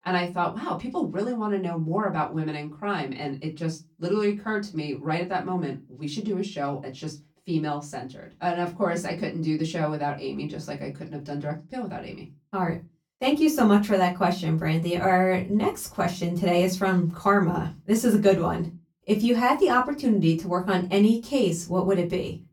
And I thought, wow, people really wanna know more about women in crime. And it just literally occurred to me right at that moment we should do a show that's just female centered. And of course, I couldn't do the show without Amy, just like I couldn't have done Direct Appeal without Amy. All right. Thank you so much for that question, Brandy. Our next question today is from Karma. This is a good one. If you had the opportunity to work on any case, what would it be?